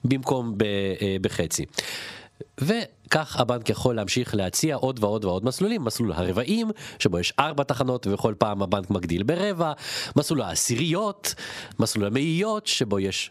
במקום ב, uh, בחצי. ו כך הבנק יכול להמשיך להציע עוד ועוד ועוד מסלולים. מסלול הרבעים, שבו יש ארבע תחנות, וכל פעם הבנק מגדיל ברבע. מסלול העשיריות, מסלול המאיות, שבו יש